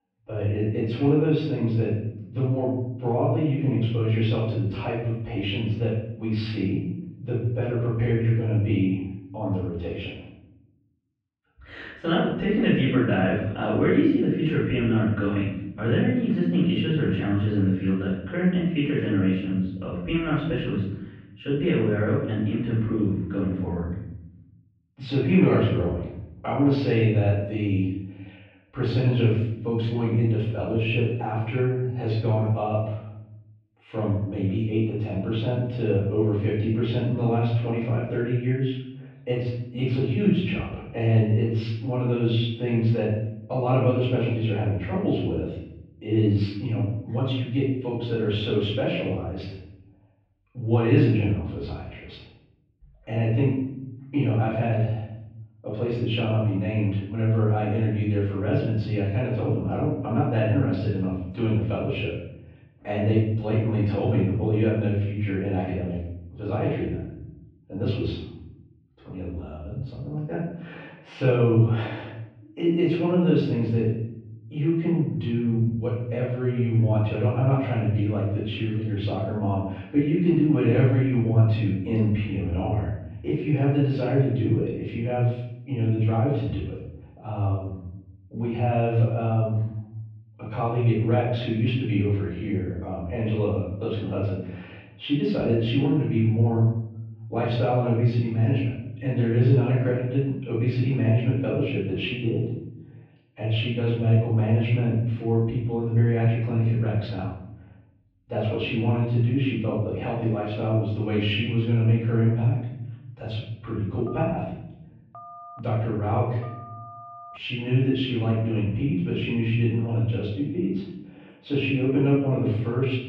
but it, it's one of those things that the more broadly you can expose yourself to the type of patients that we see, the better prepared you're going to be on the rotation. So, now taking a deeper dive, uh, where do you see the future of PMNR going? Are there any existing issues or challenges in the field that current and future generations of PMNR specialists should be aware of and aim to improve going forward? So, PMNR is growing. I want to say that the Percentage of folks going into fellowship after has gone up from maybe eight to ten percent to over fifty percent in the last 25, 30 years. It's it's a huge jump. And it's one of those things that a lot of other specialties are having troubles with is, you know, once you get folks that are so specialized, what is a general physiatrist? And I think, you know, I've had A place that shall not be named. Whenever I interviewed there for residency, I kind of told them I don't. I'm not that interested in doing a fellowship, and they blatantly told me that. Well, you have no future in academic physiatry then, and this was 2011, something like that. So it's one of those things that you can do whatever you want to. I don't. I'm not trying to be like the cheerleader soccer mom, but you can do whatever you want to in PM&R if you have the desire to do it. If you have you know, the drive to do it. Um, we have um, a colleague at Rex who used to be over here, um, Angela Lipscomb Hudson. She decided that she wanted to be more lifestyle and obesity management. And there is an unaccredited obesity management fellowship that she did. And she does medical management for people in the bariatric clinic at Rex now. That's what she wanted to do. She felt like healthy lifestyle was the way she was going to make her impact. That's a pretty cool path. Dr. Rauch, she knew that she liked doing peds, but she knew she didn't want to just do peds. So she opened up one of the first